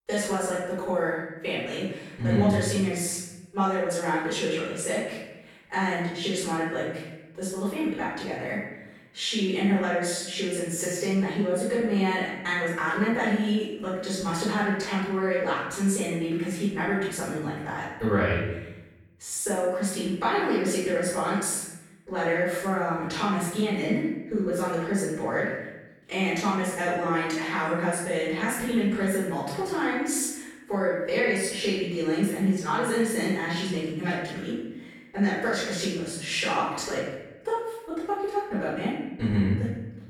this was like the core family. Like mm-hmm. Walter Sr.'s mother was around, but she was really sick and she just wanted like this little family back together. She in her letters, she was insisting that he was a good man and was adamant that he like just must have had a temporary lapse in sanity because he'd never do something like that. Right. So, Christine finally received a response letter from Thomas Gannon, who was on the prison board, and Thomas outlined how her husband has been in prison multiple times for various shady dealings and he's not as innocent as she's making him out to be. And then at first, Christine was shocked, like, what the, f- what the fuck are you talking about, man? Mm-hmm. Like,